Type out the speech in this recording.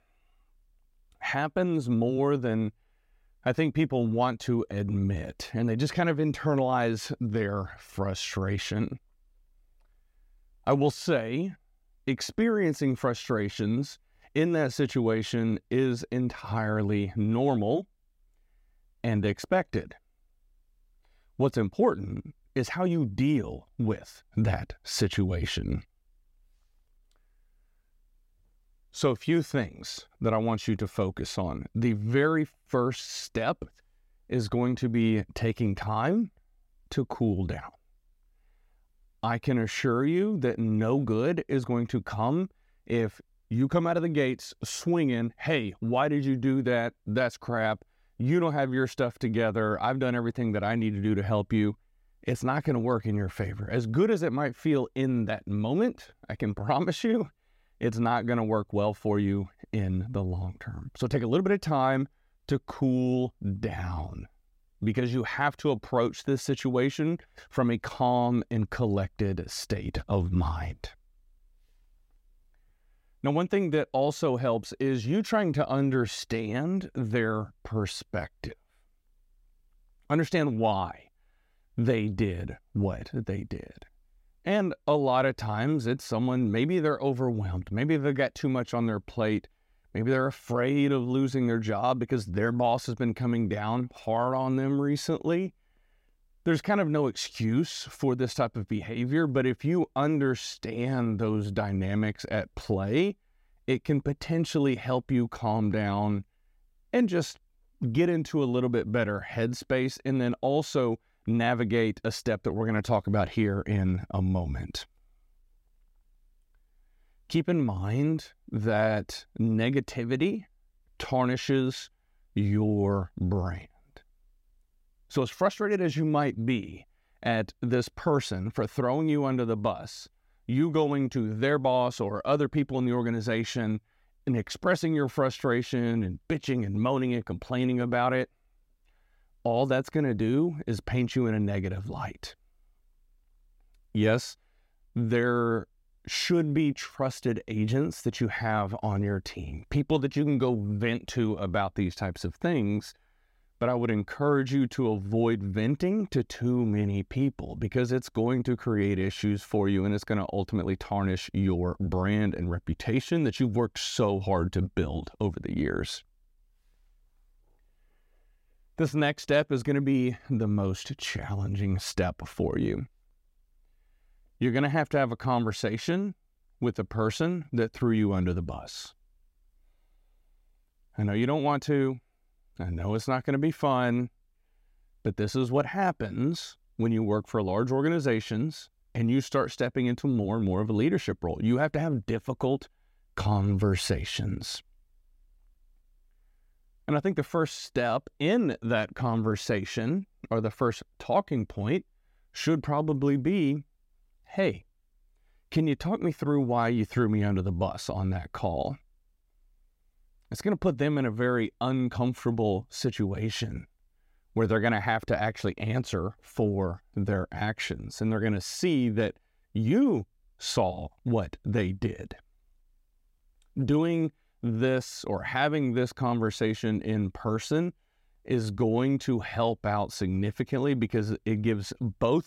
happens more than I think people want to admit, and they just kind of internalize their frustration. I will say, Experiencing frustrations in that situation is entirely normal and expected. What's important is how you deal with that situation. So, a few things that I want you to focus on. The very first step is going to be taking time to cool down. I can assure you that no good is going to come if you come out of the gates swinging. Hey, why did you do that? That's crap. You don't have your stuff together. I've done everything that I need to do to help you. It's not going to work in your favor. As good as it might feel in that moment, I can promise you, it's not going to work well for you in the long term. So take a little bit of time to cool down. Because you have to approach this situation from a calm and collected state of mind. Now, one thing that also helps is you trying to understand their perspective, understand why they did what they did. And a lot of times it's someone, maybe they're overwhelmed, maybe they've got too much on their plate. Maybe they're afraid of losing their job because their boss has been coming down hard on them recently. There's kind of no excuse for this type of behavior, but if you understand those dynamics at play, it can potentially help you calm down and just get into a little bit better headspace and then also navigate a step that we're going to talk about here in a moment keep in mind that negativity tarnishes your brand so as frustrated as you might be at this person for throwing you under the bus you going to their boss or other people in the organization and expressing your frustration and bitching and moaning and complaining about it all that's going to do is paint you in a negative light yes there should be trusted agents that you have on your team, people that you can go vent to about these types of things. But I would encourage you to avoid venting to too many people because it's going to create issues for you and it's going to ultimately tarnish your brand and reputation that you've worked so hard to build over the years. This next step is going to be the most challenging step for you. You're going to have to have a conversation with the person that threw you under the bus. I know you don't want to. I know it's not going to be fun. But this is what happens when you work for large organizations and you start stepping into more and more of a leadership role. You have to have difficult conversations. And I think the first step in that conversation or the first talking point should probably be. Hey, can you talk me through why you threw me under the bus on that call? It's going to put them in a very uncomfortable situation where they're going to have to actually answer for their actions and they're going to see that you saw what they did. Doing this or having this conversation in person. Is going to help out significantly because it gives